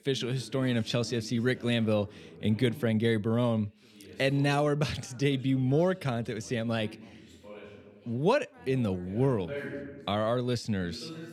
historian of Chelsea FC, Rick Glanville, and good friend Gary Barone. And now we're about to debut more content with Sam. Like, what in the world are our listeners